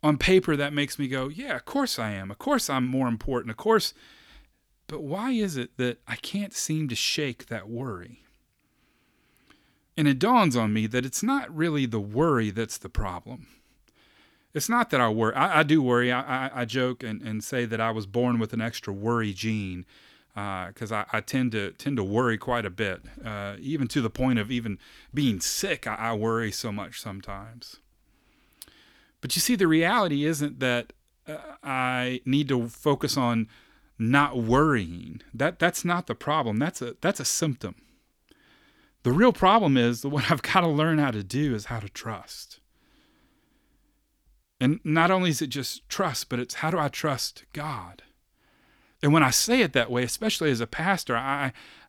On paper, that makes me go, yeah, of course I am. Of course I'm more important. Of course, but why is it that I can't seem to shake that worry? and it dawns on me that it's not really the worry that's the problem it's not that i worry i, I do worry i, I, I joke and, and say that i was born with an extra worry gene because uh, i, I tend, to, tend to worry quite a bit uh, even to the point of even being sick I, I worry so much sometimes but you see the reality isn't that uh, i need to focus on not worrying that, that's not the problem that's a, that's a symptom the real problem is that what I've got to learn how to do is how to trust, and not only is it just trust, but it's how do I trust God? And when I say it that way, especially as a pastor, I